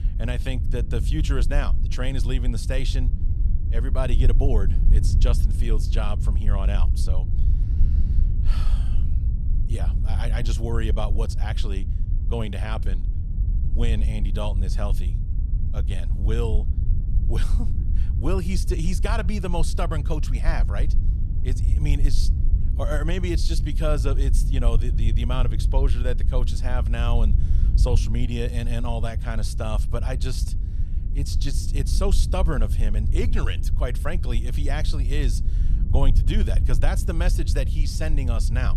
and i think that the future is now the train is leaving the station everybody get aboard it's justin fields job from here on out so yeah i, I just worry about what's actually going to happen when andy dalton is healthy again will will will he still he's got to be the most stubborn coach we have right is i mean it's – or, or maybe it's just because of it's you know the, the the amount of exposure that the coaches have now and social media and and all that kind of stuff. But I just it's just it's so stubborn of him and ignorant, quite frankly, if he actually is going to do that because that's the message that he's sending us now.